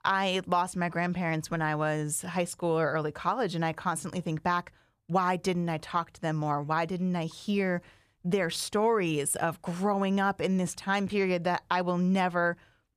i lost my grandparents when i was high school or early college and i constantly think back why didn't i talk to them more why didn't i hear their stories of growing up in this time period that i will never